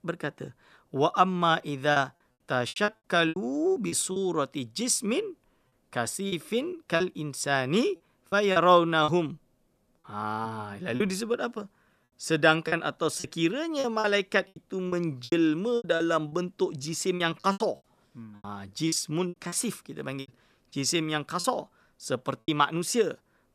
berkata, wa amma idza tashakkalu bi surati jismin kasifin kal insani fayarawnahum. Ha, lalu disebut apa? Sedangkan atau sekiranya malaikat itu menjelma dalam bentuk jisim yang kasar. Ha, jismun kasif kita panggil. Jisim yang kasar seperti manusia.